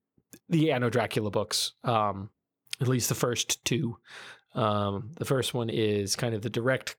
the Anno Dracula books, um, at least the first two. Um, the first one is kind of the direct